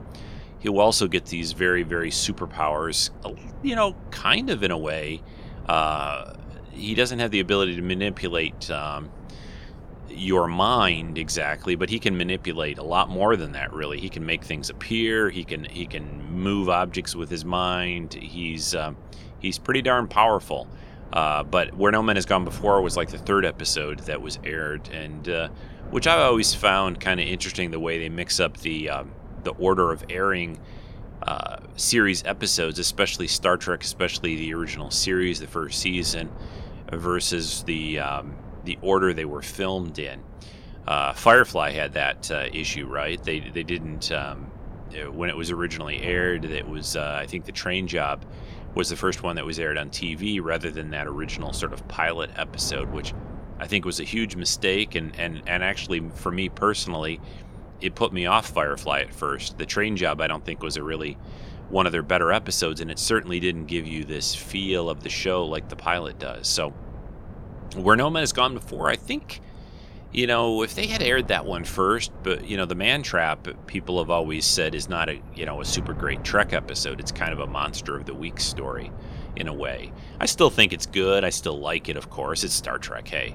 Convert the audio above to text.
he'll also get these very, very superpowers. You know, kind of in a way, uh, he doesn't have the ability to manipulate um, your mind exactly, but he can manipulate a lot more than that. Really, he can make things appear. He can he can move objects with his mind. He's uh, He's pretty darn powerful, uh, but where no man has gone before was like the third episode that was aired, and uh, which I've always found kind of interesting—the way they mix up the um, the order of airing uh, series episodes, especially Star Trek, especially the original series, the first season, versus the um, the order they were filmed in. Uh, Firefly had that uh, issue, right? They they didn't um, when it was originally aired. That was uh, I think the Train Job was the first one that was aired on TV rather than that original sort of pilot episode, which I think was a huge mistake and and and actually for me personally, it put me off Firefly at first. The train job, I don't think was a really one of their better episodes and it certainly didn't give you this feel of the show like the pilot does. So where Noma has gone before, I think, you know, if they had aired that one first, but, you know, The Man Trap, people have always said is not a, you know, a super great Trek episode. It's kind of a Monster of the Week story in a way. I still think it's good. I still like it, of course. It's Star Trek, hey.